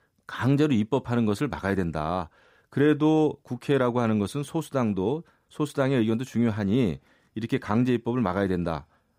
강제로 입법하는 것을 막아야 된다. 그래도 국회라고 하는 것은 소수당도 소수당의 의견도 중요하니 이렇게 강제 입법을 막아야 된다.